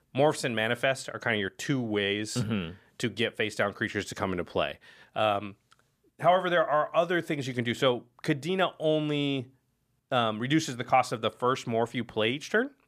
Morphs and manifest are kind of your two ways. Mm-hmm to get face-down creatures to come into play. Um, however, there are other things you can do. So, Kadena only um, reduces the cost of the first morph you play each turn.